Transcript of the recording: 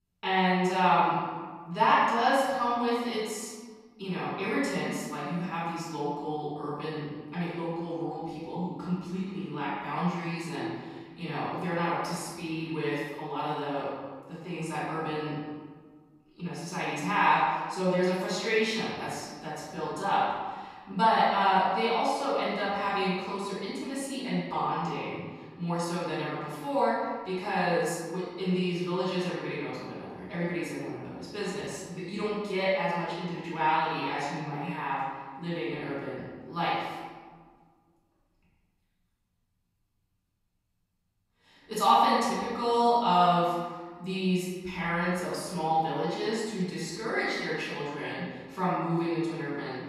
and um, that does come with its you know irritants like you have these local urban i mean local rural people who completely lack boundaries and you know they're not up to speed with a lot of the the things that urban you know, societies have so there's a frustration that's that's built up, but uh, they also end up having closer intimacy and bonding more so than ever before because in these villages, everybody knows one another. Everybody's in one another's business. You don't get as much individuality as you might have living an urban life. It's often typical of these parents of small villages to discourage their children from moving into an urban